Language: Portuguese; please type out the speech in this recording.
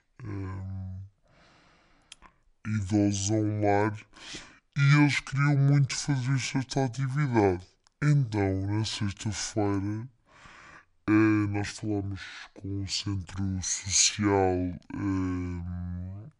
idosos a um lar, e eles queriam muito fazer isto, esta atividade. Então, na sexta-feira, nós falamos com o centro social